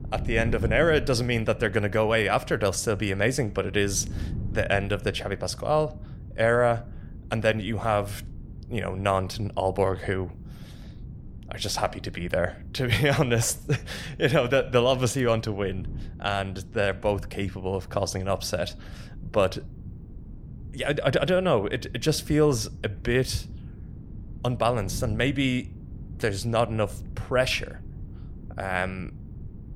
at the end of an era it doesn't mean that they're going to go away after they'll still be amazing but it is the end of the Xavi pascual era and then you have you know nantes and alborg who are just happy to be there to be honest you know they'll obviously want to win and they're both capable of causing an upset but yeah i don't know it just feels a bit unbalanced and maybe there's not enough pressure um,